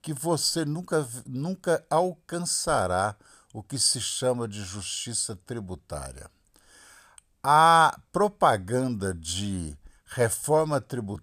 que você nunca, nunca alcançará o que se chama de justiça tributária. A propaganda de. Reforma